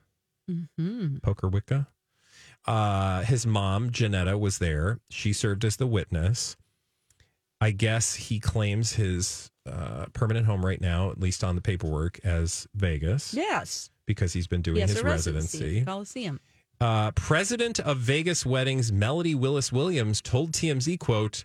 mm-hmm. poker wicca uh, his mom, Janetta, was there. She served as the witness. I guess he claims his uh, permanent home right now, at least on the paperwork, as Vegas. Yes, because he's been doing yes, his residency. residency. Coliseum. Uh, President of Vegas Weddings, Melody Willis Williams, told TMZ, "Quote: